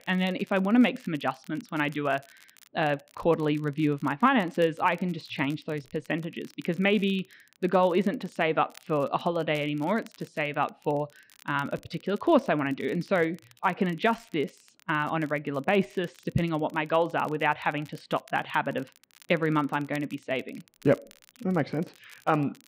And then if I want to make some adjustments when I do a a quarterly review of my finances, I can just change those percentages because maybe the goal isn't to save up for a holiday anymore. It's to save up for um, a particular course I want to do. And so I can adjust this uh, on a regular basis, depending on what my goals are, without having to stop that habit of every month I'm going to be saving. Yep, that makes sense. Um,